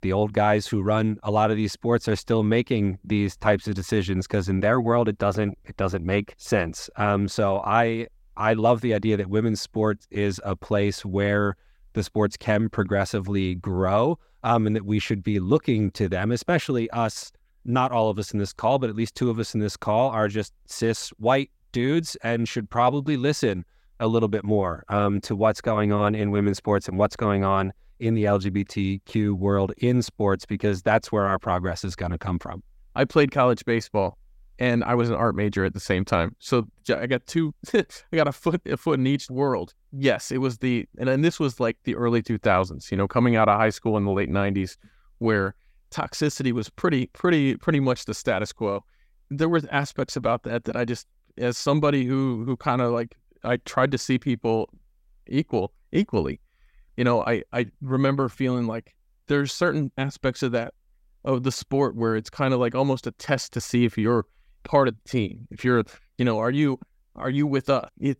the old guys who run a lot of these sports are still making these types of decisions because in their world it doesn't it doesn't make sense. Um, so I I love the idea that women's sports is a place where the sports can progressively grow, um, and that we should be looking to them, especially us. Not all of us in this call, but at least two of us in this call are just cis white dudes and should probably listen. A little bit more um, to what's going on in women's sports and what's going on in the LGBTQ world in sports, because that's where our progress is going to come from. I played college baseball, and I was an art major at the same time. So I got two, I got a foot a foot in each world. Yes, it was the and this was like the early two thousands. You know, coming out of high school in the late nineties, where toxicity was pretty pretty pretty much the status quo. There were aspects about that that I just, as somebody who who kind of like. I tried to see people equal equally. You know, I, I remember feeling like there's certain aspects of that of the sport where it's kind of like almost a test to see if you're part of the team. If you're, you know, are you are you with us? It,